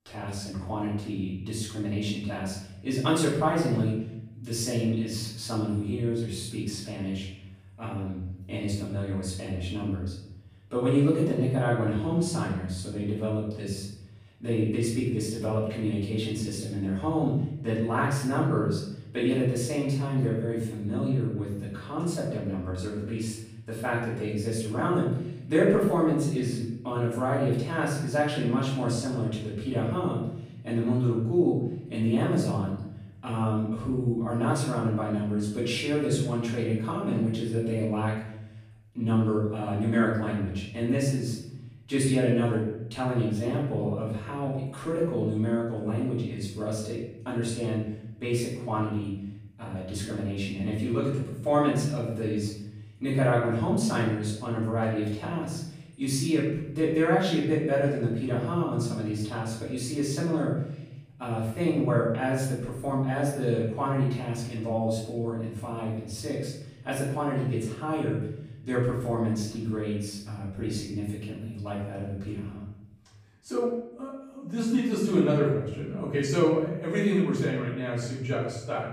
tasks and quantity discrimination tasks is unsurprisingly the same as someone who hears or speaks Spanish, um, and is familiar with Spanish numbers. But when you look at the Nicaraguan home signers, so they develop this, they, they speak this developed communication system in their home that lacks numbers, but yet at the same time they're very familiar with the concept of numbers or at least the fact that they exist around them. Their performance is on a variety of tasks is actually much more similar to the Piraha and the Munduruku in the Amazon, um, who are not surrounded by numbers but share this one trait in common, which is that they lack number uh, numeric language and this is just yet another telling example of how critical numerical language is for us to understand basic quantity uh, discrimination and if you look at the performance of these nicaraguan home signers on a variety of tasks you see a pr- they're, they're actually a bit better than the Pitaha on some of these tasks but you see a similar uh, thing where as the perform as the quantity task involves four and five and six as the quantity gets higher their performance degrades uh, pretty significantly, like that of the Pitaha. Huh? So, uh, this leads us to another question. Okay, so everything that we're saying right now suggests that